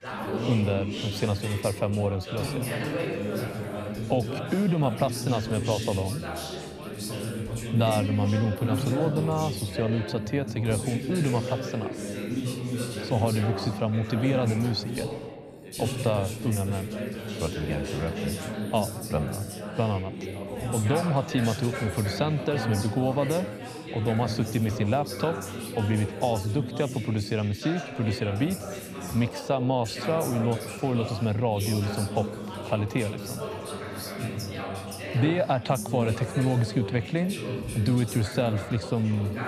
under de senaste ungefär fem åren, skulle jag säga. Och ur de här platserna som jag pratade om där de har miljonprogramsområdena, social utsatthet, segregation. Ur de här platserna så har det vuxit fram motiverade musiker. Ofta unga män. Pratar vi gangsterrap nu? Ja. Bland annat. Bland annat. Och De har teamat ihop med producenter som är begåvade och de har suttit med sin laptop och blivit asduktiga på att producera musik, producera beats, mixa, mastra och få det som en radio och liksom, popkvalitet. Liksom. Det är tack vare teknologisk utveckling. Do it yourself. liksom